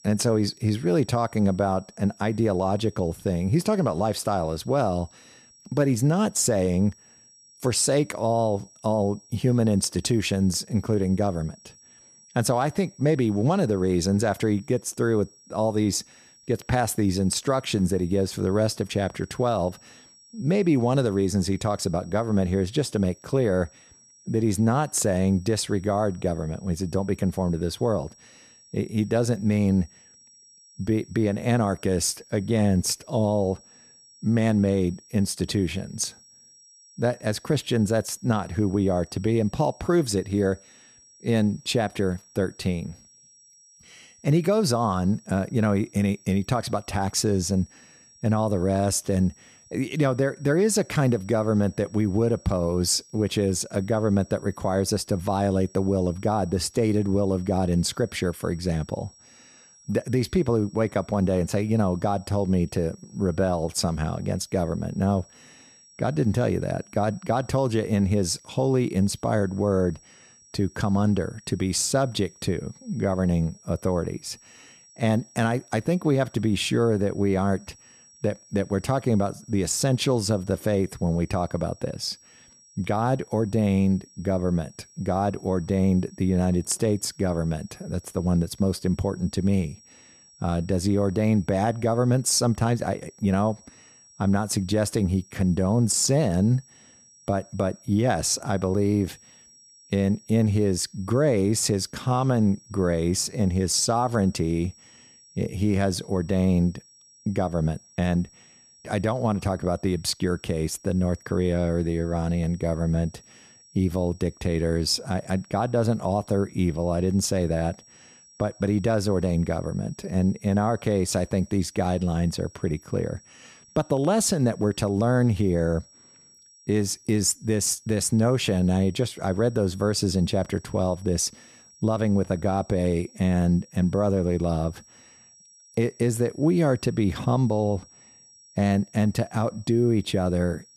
and so he's he's really talking about an ideological thing. He's talking about lifestyle as well, but he's not saying, Forsake all, all human institutions, including government. And so I think maybe one of the reasons, after he gets through with all these, gets past these instructions that he gives for the rest of chapter 12, maybe one of the reasons he talks about government here is just to make clear that he's not saying disregard government when he said don't be conformed to this world. He doesn't mean be, be an anarchist against all man made institutions that as Christians that's not who we are to be and Paul proves it here in chapter 13 and he goes on uh, you know and he and he talks about taxes and and all the rest and you know there there is a kind of government that we would oppose which is a government that requires us to violate the will of God the stated will of God in scripture for example Th- these people who wake up one day and say you know God told me to rebel somehow against government no god didn't tell you that god God told you in his holy inspired word to come under to be subject to governing authorities and, and I, I think we have to be sure that we aren't that, that we're talking about the essentials of the faith when we talk about this god ordained government god ordained the united states government that's the one that's most important to me uh, does he ordain bad governments sometimes i you know I'm not suggesting he condones sin, but but yes, I believe in in his grace, his common grace, in his sovereignty, he has ordained government. And I don't want to talk about the obscure case, the North Korea or the Iranian government, evil dictators. I, I, God doesn't author evil. I didn't say that, but but he does ordain government. And in our case, I think these guidelines are pretty clear. But the lesson that we're to learn here is is this this notion I just I read those verses in chapter twelve, this loving with agape and and brotherly love it is that we are to be humble and and to outdo each other,